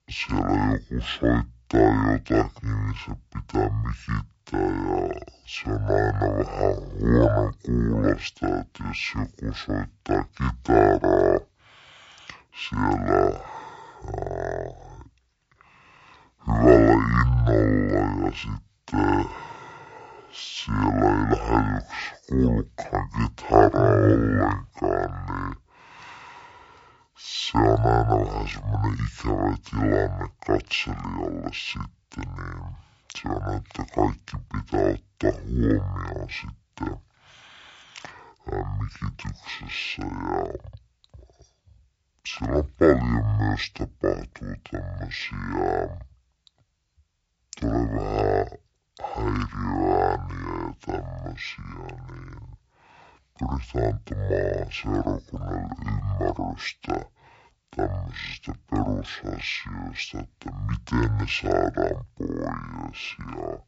siellä joku soittaa jotakin, niin se pitää mikittää ja se on aina vähän huonon kuulosta, että jos joku soittaa kitaraa siellä äh, hyvällä innolla ja sitten siellä ei lähetyksessä kuulukaan kitaraa mm. ollenkaan, niin se on aina vähän semmoinen ikävä tilanne katselijalle sitten, niin se on, että kaikki pitää ottaa huomioon sitten mikityksessä. Ja siellä on paljon myös tapahtuu tämmöisiä, tulee vähän häiriöääniä ja tämmöisiä, niin pyritään antamaan seurakunnalle ymmärrystä tämmöisistä perusasioista, että miten ne saadaan pois ja